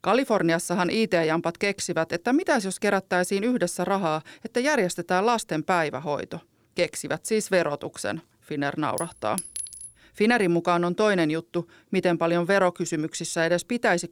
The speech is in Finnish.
Kaliforniassahan IT-jampat keksivät, että mitä jos kerättäisiin yhdessä rahaa, että järjestetään lasten päivähoito. Keksivät siis verotuksen, Finner naurahtaa. Finärin mukaan on toinen juttu, miten paljon verokysymyksissä edes pitäisi